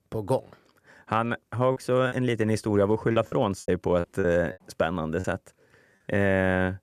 på gång. Han har också en liten historia av att skylla från sig på ett eh, spännande sätt. Eh,